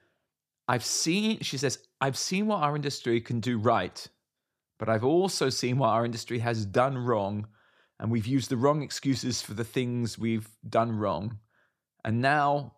I've seen, she says, I've seen what our industry can do, right. But I've also seen what our industry has done wrong. And we've used the wrong excuses for the things we've done wrong. And now